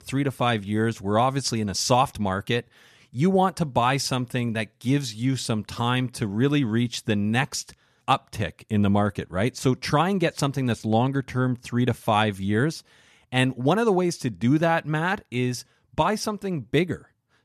three to five years. We're obviously in a soft market. You want to buy something that gives you some time to really reach the next uptick in the market, right? So try and get something that's longer term, three to five years. And one of the ways to do that, Matt, is buy something bigger.